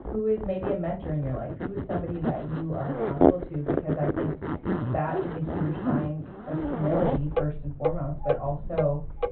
who is maybe a mentor in your life, who is somebody that you are accountable to because I think that is a huge sign of humility first and foremost, but also